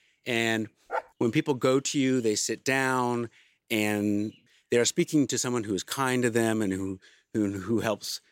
And when people go to you, they sit down, and they are speaking to someone who is kind to them and who, who, who helps